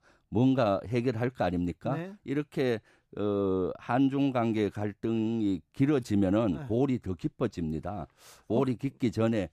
뭔가 해결할 거 아닙니까 네. 이렇게 어~ 한중 관계 갈등이 길어지면은 볼이 네. 더 깊어집니다 볼이 깊기 전에